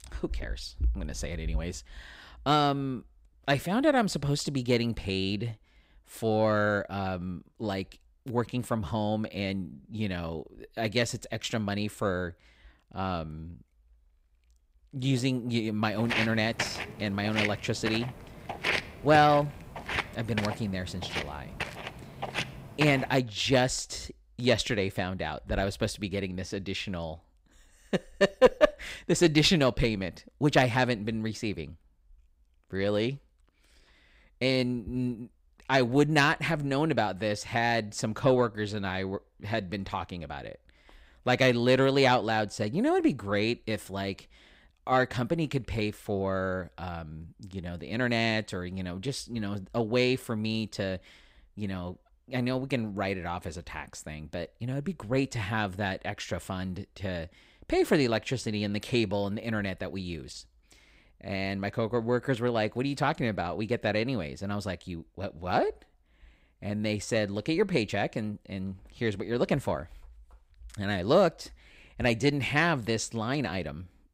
who cares i'm going to say it anyways um i found out i'm supposed to be getting paid for um like working from home and you know i guess it's extra money for um using my own internet and my own electricity well i've been working there since july and i just yesterday found out that i was supposed to be getting this additional this additional payment which i haven't been receiving really and i would not have known about this had some coworkers and i were, had been talking about it like i literally out loud said you know it'd be great if like our company could pay for um you know the internet or you know just you know a way for me to you know i know we can write it off as a tax thing but you know it'd be great to have that extra fund to pay for the electricity and the cable and the internet that we use and my co-workers were like what are you talking about we get that anyways and i was like you what what and they said look at your paycheck and and here's what you're looking for and i looked and i didn't have this line item